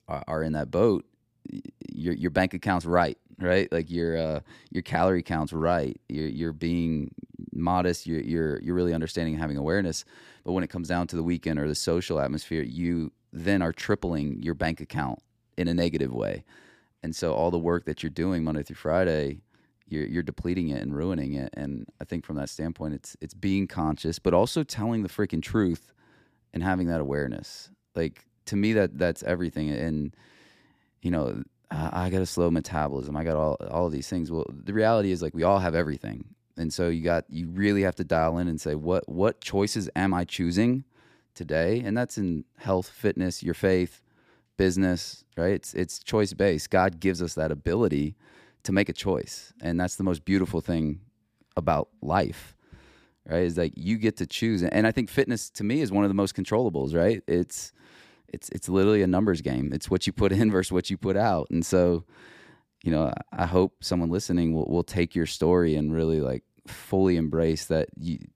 are in that boat your, your bank account's right Right? Like your uh, your calorie count's right. You're you're being modest, you're you're you're really understanding and having awareness. But when it comes down to the weekend or the social atmosphere, you then are tripling your bank account in a negative way. And so all the work that you're doing Monday through Friday, you're you're depleting it and ruining it. And I think from that standpoint it's it's being conscious, but also telling the freaking truth and having that awareness. Like to me that that's everything and you know I got a slow metabolism. I got all all of these things. Well, the reality is like we all have everything, and so you got you really have to dial in and say what what choices am I choosing today? And that's in health, fitness, your faith, business, right? It's it's choice based. God gives us that ability to make a choice, and that's the most beautiful thing about life, right? Is like you get to choose, and I think fitness to me is one of the most controllables, right? It's it's it's literally a numbers game. It's what you put in versus what you put out, and so, you know, I hope someone listening will, will take your story and really like fully embrace that. You,